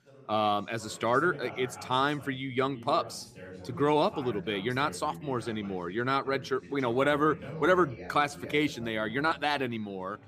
Um, as a starter. It's time for you, young pups to grow up a little bit. You're not sophomores anymore. You're not red shirt, you know, whatever whatever classification they are. You're not that anymore.